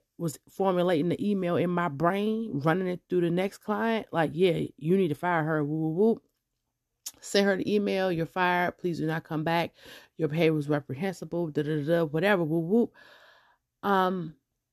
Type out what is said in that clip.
was formulating the email in my brain, running it through the next client. Like, yeah, you need to fire her. Whoop send her the email you're fired please do not come back your behavior was reprehensible duh, duh, duh, whatever whoop whoop um